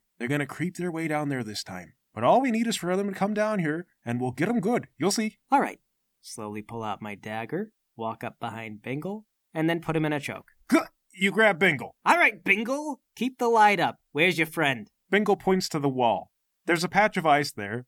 They're gonna creep their way down there this time. But all we need is for them to come down here, and we'll get them good. You'll see. All right. Slowly pull out my dagger, walk up behind Bingle, and then put him in a choke. You grab Bingle. All right, Bingle. Keep the light up. Where's your friend? Bingle points to the wall. There's a patch of ice there,